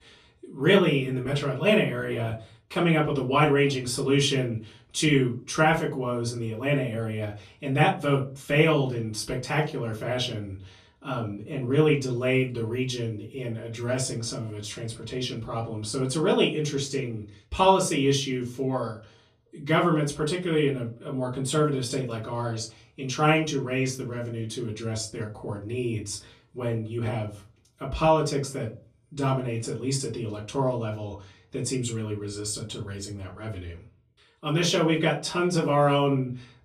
really in the metro Atlanta area, coming up with a wide ranging solution to traffic woes in the Atlanta area. And that vote failed in spectacular fashion. Um, and really delayed the region in addressing some of its transportation problems. So it's a really interesting policy issue for governments, particularly in a, a more conservative state like ours, in trying to raise the revenue to address their core needs when you have a politics that dominates, at least at the electoral level, that seems really resistant to raising that revenue. On this show, we've got tons of our own